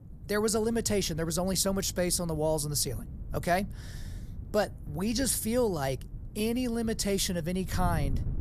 there was a limitation. There was only so much space on the walls and the ceiling. Okay, but we just feel like any limitation of any kind